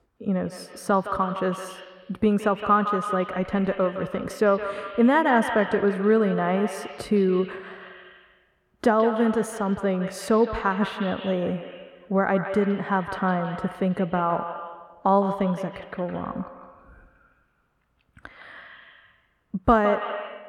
you know self conscious, being self conscious, like I tend to overthink. So in that aspect, it was really nice to delve into something so passionately where I didn't have time to think about all the things that could go wrong. But